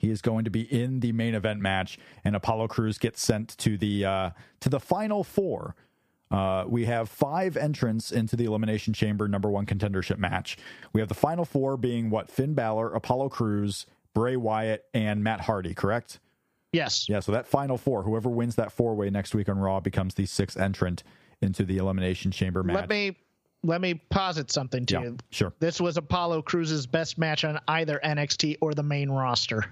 He is going to be in the main event match, and Apollo Cruz gets sent to the uh, to the final four. Uh, we have five entrants into the Elimination Chamber number one contendership match. We have the final four being what Finn Balor, Apollo Cruz, Bray Wyatt, and Matt Hardy, correct? Yes. Yeah, so that final four, whoever wins that four way next week on Raw becomes the sixth entrant into the elimination chamber match. Let me let me posit something to yeah, you. Sure. This was Apollo Cruz's best match on either NXT or the main roster.